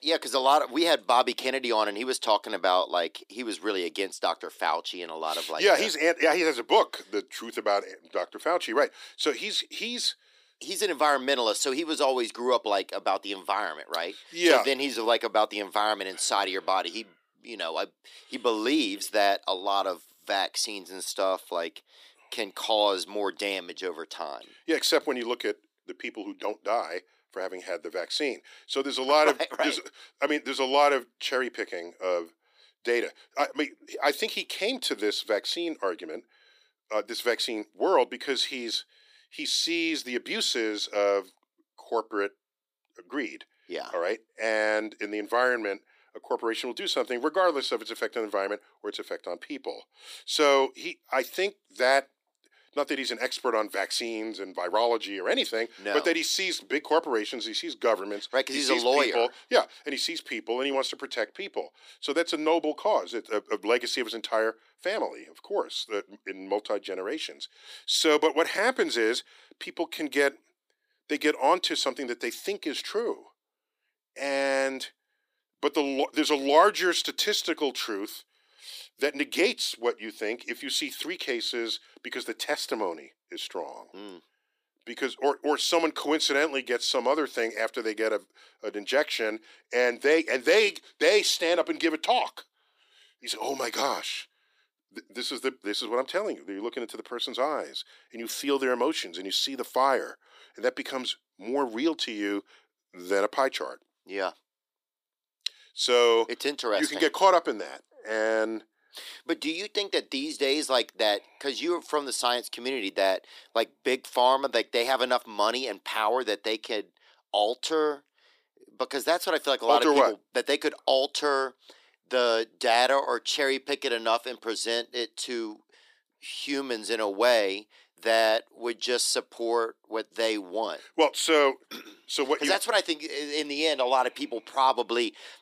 yeah because a lot of we had bobby kennedy on and he was talking about like he was really against dr fauci and a lot of like yeah the, he's yeah he has a book the truth about dr fauci right so he's he's he's an environmentalist so he was always grew up like about the environment right yeah so then he's like about the environment inside of your body he you know i he believes that a lot of vaccines and stuff like can cause more damage over time yeah except when you look at the people who don't die for having had the vaccine, so there's a lot of, right, right. I mean, there's a lot of cherry picking of data. I, I mean, I think he came to this vaccine argument, uh, this vaccine world, because he's he sees the abuses of corporate greed. Yeah. All right, and in the environment, a corporation will do something regardless of its effect on the environment or its effect on people. So he, I think that. Not that he's an expert on vaccines and virology or anything, no. but that he sees big corporations, he sees governments, right? Because he he's a lawyer, people, yeah, and he sees people, and he wants to protect people. So that's a noble cause, a, a legacy of his entire family, of course, in multi generations. So, but what happens is people can get they get onto something that they think is true, and but the there's a larger statistical truth that negates what you think if you see three cases because the testimony is strong mm. because or or someone coincidentally gets some other thing after they get a an injection and they and they they stand up and give a talk You say, oh my gosh th- this is the this is what i'm telling you you're looking into the person's eyes and you feel their emotions and you see the fire and that becomes more real to you than a pie chart yeah so it's interesting you can get caught up in that and but do you think that these days, like that, because you're from the science community, that like big pharma, like they have enough money and power that they could alter? Because that's what I feel like a lot alter of people what? that they could alter the data or cherry pick it enough and present it to humans in a way that would just support what they want. Well, so, so what? That's what I think. In the end, a lot of people probably